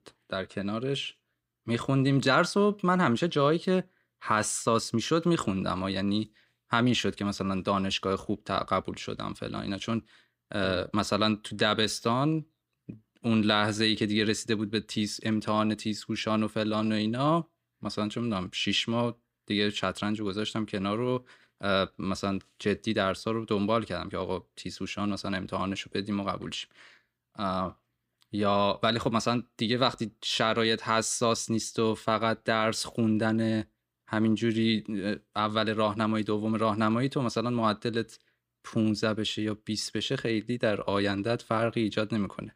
در کنارش میخوندیم جرس و من همیشه جایی که حساس میشد میخوندم و یعنی همین شد که مثلا دانشگاه خوب قبول شدم فلان اینا چون مثلا تو دبستان اون لحظه ای که دیگه رسیده بود به تیز امتحان تیز و فلان و اینا مثلا چون میدونم شیش ماه دیگه شطرنج رو گذاشتم کنار رو مثلا جدی درس رو دنبال کردم که آقا تیز مثلا امتحانش رو بدیم و قبول یا ولی خب مثلا دیگه وقتی شرایط حساس نیست و فقط درس خوندن همینجوری اول راهنمایی دوم راهنمایی تو مثلا معدلت پونزه بشه یا بیست بشه خیلی در آیندت فرقی ایجاد نمیکنه